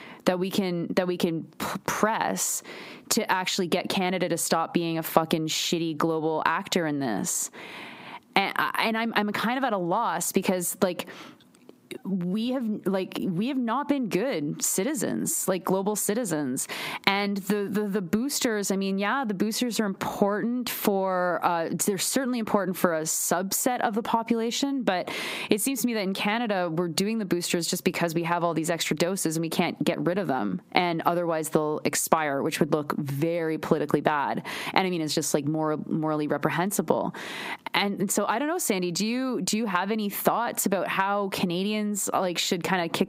that we can that we can p- press to actually get Canada to stop being a fucking shitty global actor in this and and I'm I'm kind of at a loss because like we have like we have not been good citizens, like global citizens. And the the, the boosters, I mean, yeah, the boosters are important for uh, they're certainly important for a subset of the population. But it seems to me that in Canada, we're doing the boosters just because we have all these extra doses and we can't get rid of them, and otherwise they'll expire, which would look very politically bad. And I mean, it's just like more morally reprehensible. And so I don't know, Sandy. Do you do you have any thoughts about how Canadians like should kind of